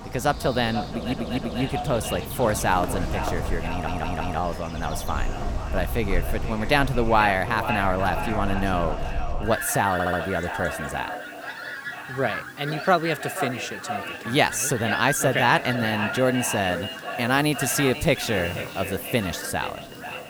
Because up till then, you could post like four salads in a picture if you were going to eat all of them, and that was fine. But I figured for, when we're down to the wire, half an hour left, you want to know. What salad the other person's at, right? And you probably have to finish it to make it count. Yes. Right? So then I said okay. that, and then Jordan said, "And I need to see a picture of the finished salad."